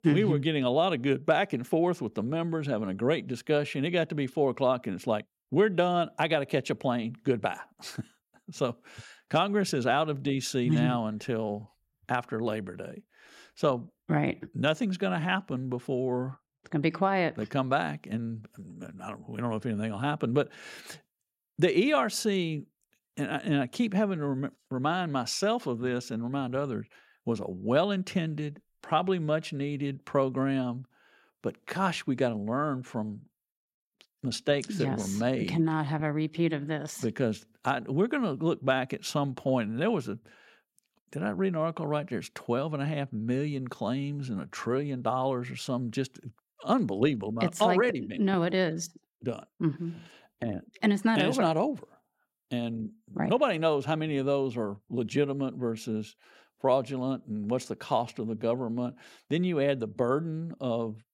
we were getting a lot of good back and forth with the members, having a great discussion. It got to be four o'clock, and it's like we're done. I got to catch a plane. Goodbye. so Congress is out of D.C. Mm-hmm. now until after labor day so right nothing's going to happen before it's going to be quiet they come back and I don't, we don't know if anything will happen but the erc and i, and I keep having to rem- remind myself of this and remind others was a well-intended probably much-needed program but gosh we got to learn from mistakes yes, that were made we cannot have a repeat of this because I, we're going to look back at some point and there was a did I read an article right there? It's twelve and a half million claims and a trillion dollars or something just unbelievable. It's like, already no, it is done, mm-hmm. and and it's not—it's not over, and right. nobody knows how many of those are legitimate versus fraudulent, and what's the cost of the government. Then you add the burden of